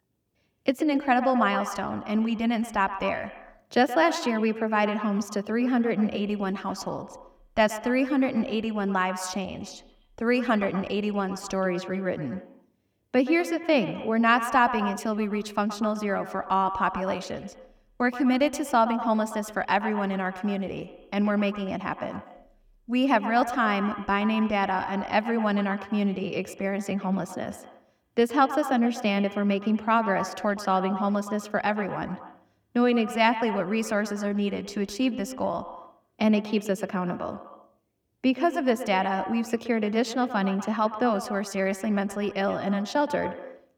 It's an incredible milestone, and we didn't stop there. Just last year, we provided homes to 381 households. That's 381 lives changed, 381 stories rewritten. But here's the thing we're not stopping until we reach Functional Zero for all populations. We're committed to solving homelessness for everyone in our community, and we're making it happen we have real-time by-name data on everyone in our community experiencing homelessness this helps us understand if we're making progress towards solving homelessness for everyone knowing exactly what resources are needed to achieve this goal and it keeps us accountable because of this data we've secured additional funding to help those who are seriously mentally ill and unsheltered